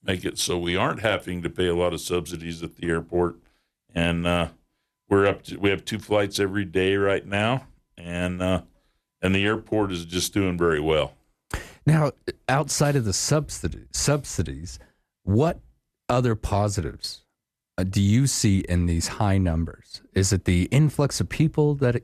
Make it so we aren't having to pay a lot of subsidies at the airport, and uh, we're up. To, we have two flights every day right now, and uh, and the airport is just doing very well. Now, outside of the subsidies, what other positives do you see in these high numbers? Is it the influx of people that